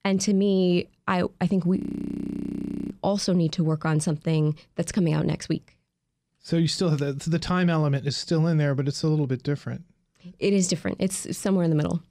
And to me, I, I think we also need to work on something that's coming out next week. So you still have the, the time element is still in there, but it's a little bit different. It is different. It's somewhere in the middle. It's